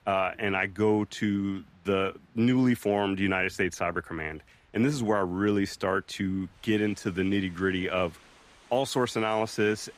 uh, and I go to the newly formed United States Cyber Command. And this is where I really start to get into the nitty-gritty of all source analysis